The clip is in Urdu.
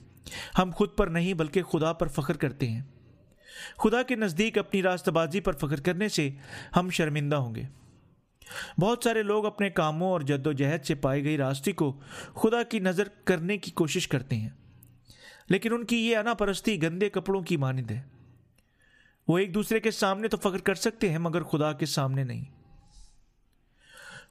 ہم خود پر نہیں بلکہ خدا پر فخر کرتے ہیں خدا کے نزدیک اپنی راست بازی پر فخر کرنے سے ہم شرمندہ ہوں گے بہت سارے لوگ اپنے کاموں اور جد و جہد سے پائی گئی راستی کو خدا کی نظر کرنے کی کوشش کرتے ہیں لیکن ان کی یہ انا پرستی گندے کپڑوں کی مانند ہے وہ ایک دوسرے کے سامنے تو فخر کر سکتے ہیں مگر خدا کے سامنے نہیں